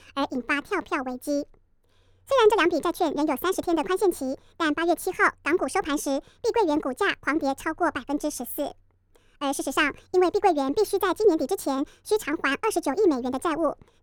而引发跳票危机。虽然这两笔债券仍有三十天的宽限期，但八月七号港股收盘时。碧桂园股价狂跌超过百分之十四，而事实上，因为碧桂园必须在今年底之前需偿还二十九亿美元的债务，